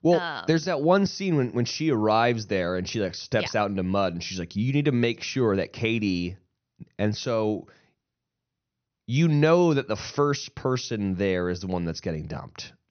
Well, um, there's that one scene when, when she arrives there and she like steps yeah. out into mud and she's like, You need to make sure that Katie. And so you know that the first person there is the one that's getting dumped,